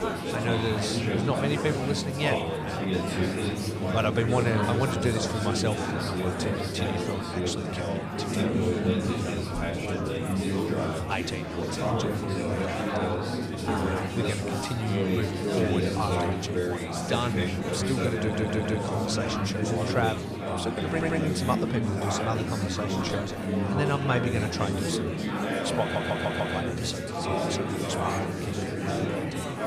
I know there's there's not many people listening yet, and, but I've been wanting I wanted to do this for myself, and I wanted to continue through and actually commit to doing, you know, all. Eighteen nights of the G one, and I'm glad I did. Uh, we're going to continue moving forward after the G one is done. I'm still going to do conversation shows with Trav. I'm still going to bring in some other people and do some other conversation shows, and then I'm maybe going to try and do some spotlight episodes and stuff myself, and just putting keep putting out content.